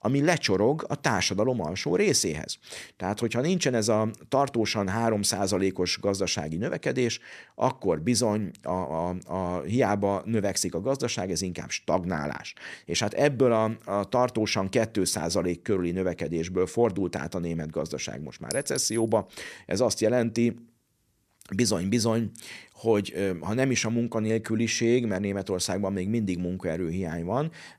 ami lecsorog a társadalom alsó részéhez. Tehát, hogyha nincsen ez a tartósan 3%-os gazdasági növekedés, akkor bizony, a, a, a hiába növekszik a gazdaság, ez inkább stagnálás. És hát ebből a, a tartósan 2% körüli növekedésből fordult át a német gazdaság, most már recesszióba. Ez azt jelenti, bizony bizony, hogy ha nem is a munkanélküliség, mert Németországban még mindig munkaerőhiány van,